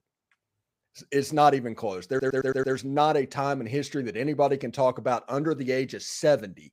It's not even close. There's not a time in history that anybody can talk about under the age of 70